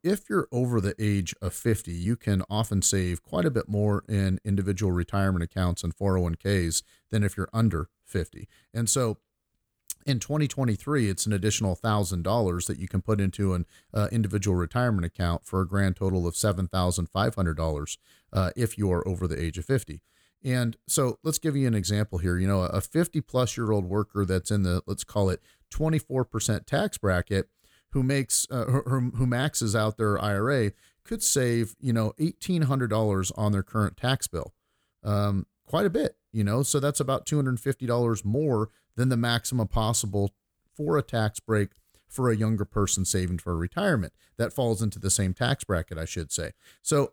if you're over the age of 50, you can often save quite a bit more in individual retirement accounts and 401ks than if you're under 50. And so in 2023, it's an additional thousand dollars that you can put into an uh, individual retirement account for a grand total of seven thousand five hundred dollars uh, if you are over the age of 50. And so let's give you an example here you know, a 50 plus year old worker that's in the let's call it 24% tax bracket who makes uh, who, who maxes out their ira could save you know $1800 on their current tax bill um, quite a bit you know so that's about $250 more than the maximum possible for a tax break for a younger person saving for retirement that falls into the same tax bracket i should say so